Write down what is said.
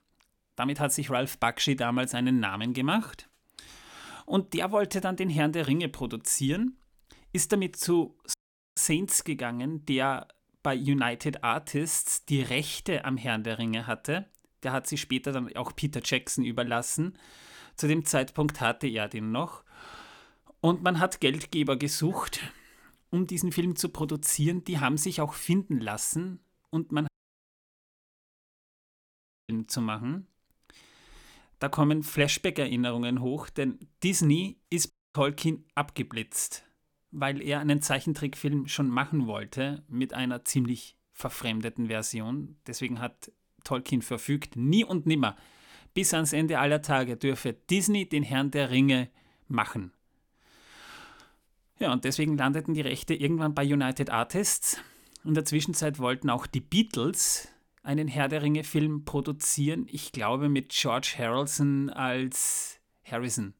Damit hat sich Ralph Bakshi damals einen Namen gemacht. Und der wollte dann den Herrn der Ringe produzieren, ist damit zu Saints gegangen, der bei United Artists die Rechte am Herrn der Ringe hatte. Der hat sich später dann auch Peter Jackson überlassen. Zu dem Zeitpunkt hatte er den noch. Und man hat Geldgeber gesucht, um diesen Film zu produzieren. Die haben sich auch finden lassen. Und man Zeichentrickfilm zu machen. Da kommen Flashback-Erinnerungen hoch, denn Disney ist Tolkien abgeblitzt, weil er einen Zeichentrickfilm schon machen wollte mit einer ziemlich verfremdeten Version. Deswegen hat Tolkien verfügt, nie und nimmer, bis ans Ende aller Tage, dürfe Disney den Herrn der Ringe machen. Ja, und deswegen landeten die Rechte irgendwann bei United Artists in der Zwischenzeit wollten auch die Beatles einen Herr der Ringe Film produzieren. Ich glaube mit George Harrison als Harrison,